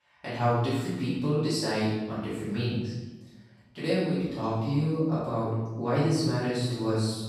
and how different people decide on different meanings. Today, I'm going to talk to you about why this matters to us